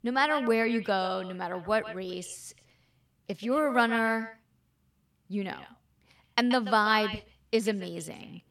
No matter where you go, no matter what race, if you're a runner, you know. And the vibe is amazing.